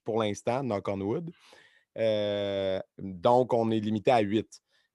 pour l'instant, dans Cornwood. Euh, donc, on est limité à huit. Euh,